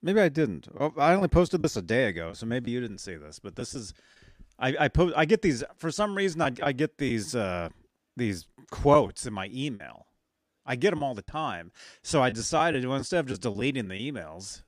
Maybe I didn't. Well, I only posted this a day ago, so maybe you didn't see this. But this is—I I, po- I get these for some reason. I, I get these uh these quotes in my email. I get them all the time. So I decided, well, instead of just deleting the emails,